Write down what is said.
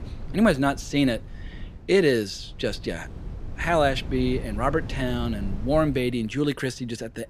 anyone who's not seen it, it is just, yeah, Hal Ashby and Robert Town and Warren Beatty and Julie Christie just at the